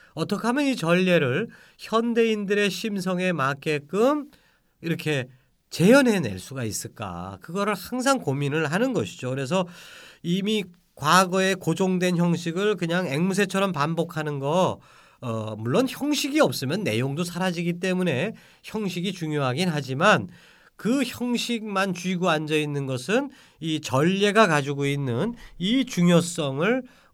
어떻게 하면 이 전례를 현대인들의 심성에 맞게끔 이렇게 재현해낼 수가 있을까? 그거를 항상 고민을 하는 것이죠. 그래서 이미 과거에 고정된 형식을 그냥 앵무새처럼 반복하는 거, 어, 물론 형식이 없으면 내용도 사라지기 때문에 형식이 중요하긴 하지만 그 형식만 쥐고 앉아 있는 것은 이 전례가 가지고 있는 이 중요성을